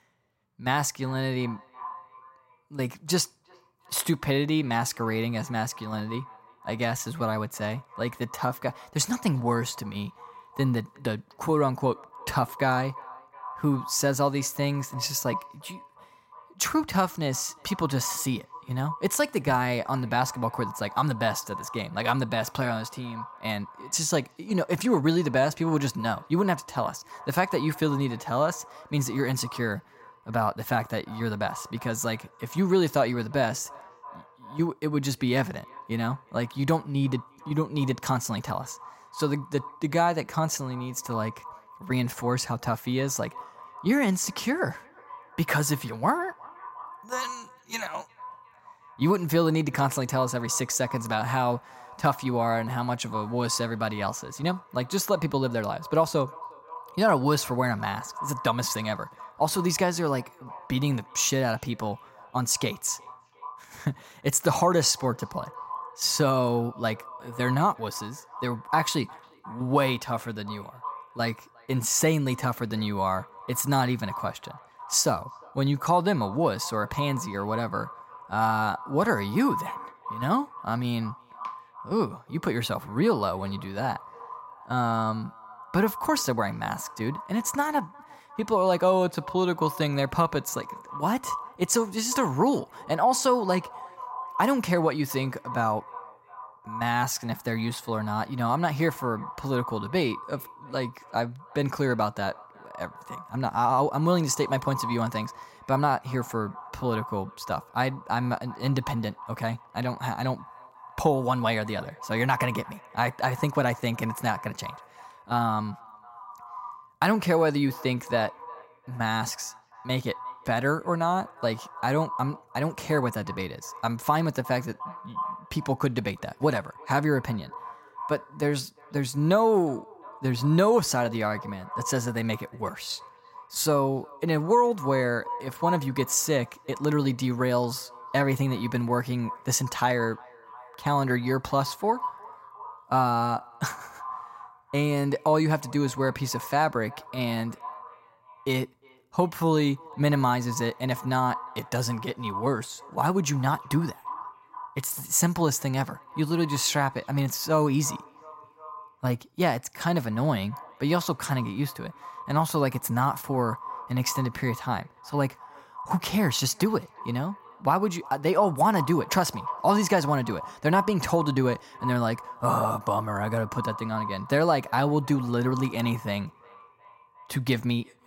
masculinity like just stupidity masquerading as masculinity i guess is what i would say like the tough guy there's nothing worse to me than the, the quote-unquote tough guy who says all these things and it's just like you, true toughness people just see it you know? It's like the guy on the basketball court that's like I'm the best at this game. Like I'm the best player on this team and it's just like, you know, if you were really the best, people would just know. You wouldn't have to tell us. The fact that you feel the need to tell us means that you're insecure about the fact that you're the best because like if you really thought you were the best, you it would just be evident, you know? Like you don't need to you don't need to constantly tell us. So the the, the guy that constantly needs to like reinforce how tough he is, like you're insecure. Because if you weren't, then, you know, you wouldn't feel the need to constantly tell us every six seconds about how tough you are and how much of a wuss everybody else is. You know, like just let people live their lives. But also, you're not a wuss for wearing a mask. That's the dumbest thing ever. Also, these guys are like beating the shit out of people on skates. it's the hardest sport to play. So, like, they're not wusses. They're actually way tougher than you are, like, insanely tougher than you are. It's not even a question. So, when you call them a wuss or a pansy or whatever, uh, what are you then? You know? I mean Ooh, you put yourself real low when you do that. Um but of course they're wearing masks, dude. And it's not a people are like, oh, it's a political thing, they're puppets like what? It's so it's just a rule. And also, like, I don't care what you think about masks and if they're useful or not, you know, I'm not here for a political debate. Of like, I've been clear about that everything i'm not I'll, i'm willing to state my points of view on things but i'm not here for political stuff i i'm an independent okay i don't i don't pull one way or the other so you're not going to get me I, I think what i think and it's not going to change um i don't care whether you think that masks make it better or not like i don't i'm i don't care what that debate is i'm fine with the fact that people could debate that whatever have your opinion but there's there's no there's no side of the argument that says that they make it worse. So, in a world where if one of you gets sick, it literally derails everything that you've been working this entire calendar year plus for. Uh, and all you have to do is wear a piece of fabric and it hopefully minimizes it. And if not, it doesn't get any worse. Why would you not do that? It's the simplest thing ever. You literally just strap it. I mean, it's so easy. Like yeah, it's kind of annoying, but you also kind of get used to it. And also like it's not for an extended period of time. So like, who cares? Just do it. You know? Why would you? They all want to do it. Trust me. All these guys want to do it. They're not being told to do it, and they're like, oh bummer, I gotta put that thing on again. They're like, I will do literally anything to give me